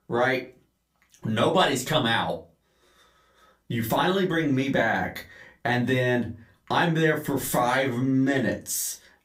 right? Nobody's come out you finally bring me back and then i'm there for five minutes